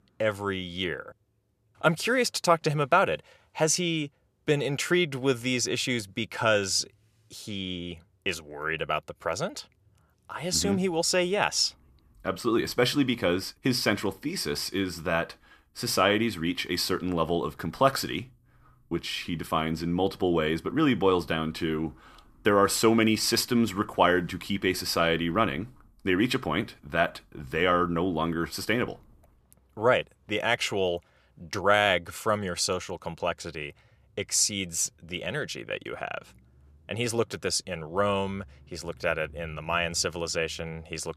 every year i'm curious to talk to him about it has he been intrigued with these issues because he is worried about the present. I assume mm-hmm. he will say yes. Absolutely, especially because his central thesis is that societies reach a certain level of complexity, which he defines in multiple ways, but really boils down to there are so many systems required to keep a society running, they reach a point that they are no longer sustainable. Right. The actual drag from your social complexity exceeds the energy that you have and he's looked at this in rome he's looked at it in the mayan civilization he's